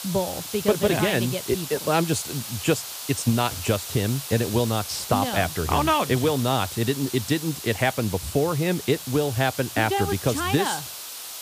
Bull, because but, but again, trying to get people. It, it, I'm just, just. It's not just him, and it will not stop no. after him. Oh no, it will not. It didn't. It didn't. It happened before him. It will happen You're after because China.